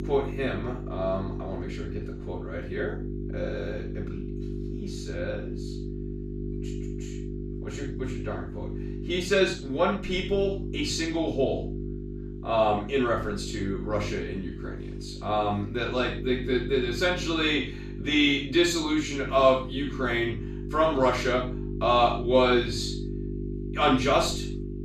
him um I want to make sure I get the quote right here uh, he says what's your what's your darn quote he says one people a single whole um in reference to Russia and ukrainians um that like like the, the essentially the dissolution of Ukraine from Russia uh was unjust